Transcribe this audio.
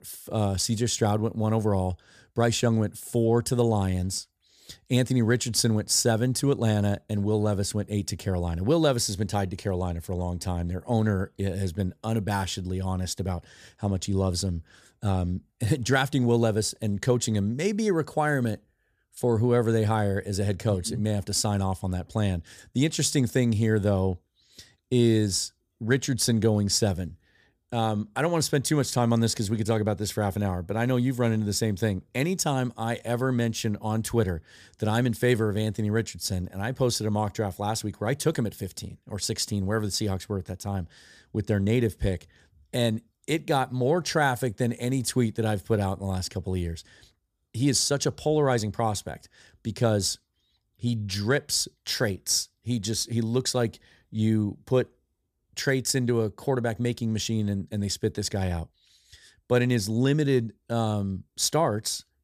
Uh, CJ Stroud went one overall. Bryce Young went four to the Lions. Anthony Richardson went seven to Atlanta and Will Levis went eight to Carolina. Will Levis has been tied to Carolina for a long time. Their owner has been unabashedly honest about how much he loves him. Um, drafting Will Levis and coaching him may be a requirement for whoever they hire as a head coach. Mm-hmm. They may have to sign off on that plan. The interesting thing here, though, is Richardson going seven. Um, i don't want to spend too much time on this because we could talk about this for half an hour but i know you've run into the same thing anytime i ever mention on twitter that i'm in favor of anthony richardson and i posted a mock draft last week where i took him at 15 or 16 wherever the seahawks were at that time with their native pick and it got more traffic than any tweet that i've put out in the last couple of years he is such a polarizing prospect because he drips traits he just he looks like you put traits into a quarterback making machine and, and they spit this guy out but in his limited um, starts